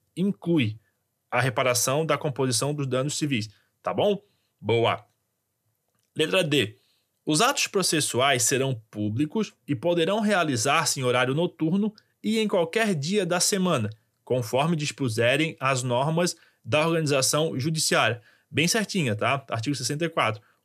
inclui a reparação da composição dos danos civis, tá bom? Boa. Letra D. Os atos processuais serão públicos e poderão realizar-se em horário noturno e em qualquer dia da semana, conforme dispuserem as normas da organização judiciária. Bem certinha, tá? Artigo 64.